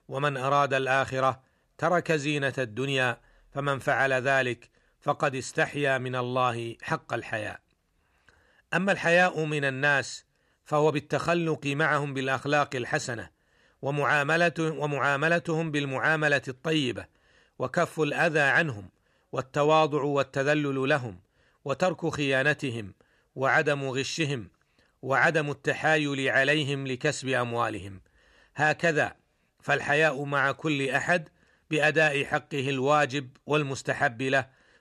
ومن اراد الاخره ترك زينه الدنيا فمن فعل ذلك فقد استحيا من الله حق الحياء اما الحياء من الناس فهو بالتخلق معهم بالاخلاق الحسنه ومعاملتهم بالمعامله الطيبه وكف الاذى عنهم والتواضع والتذلل لهم وترك خيانتهم وعدم غشهم وعدم التحايل عليهم لكسب اموالهم هكذا فالحياء مع كل احد باداء حقه الواجب والمستحب له